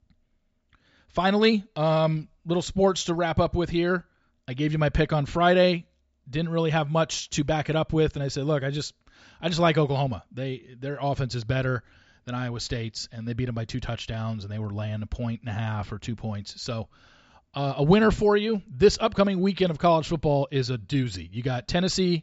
Finally, um, little sports to wrap up with here. I gave you my pick on Friday. Didn't really have much to back it up with, and I said, "Look, I just, I just like Oklahoma. They, their offense is better than Iowa State's, and they beat them by two touchdowns. And they were laying a point and a half or two points. So, uh, a winner for you. This upcoming weekend of college football is a doozy. You got Tennessee,